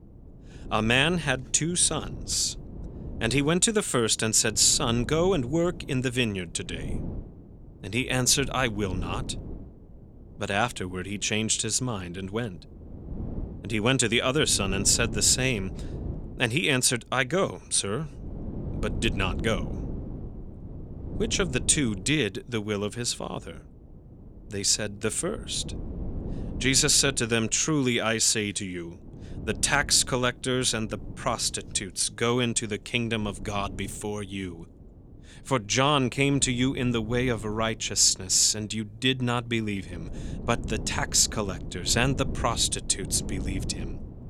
A man had two sons, and he went to the first and said, Son, go and work in the vineyard today. And he answered, I will not. But afterward he changed his mind and went. And he went to the other son and said the same. And he answered, I go, sir. But did not go. Which of the two did the will of his father? They said the first. Jesus said to them, Truly I say to you, the tax collectors and the prostitutes go into the kingdom of God before you. For John came to you in the way of righteousness, and you did not believe him, but the tax collectors and the prostitutes believed him.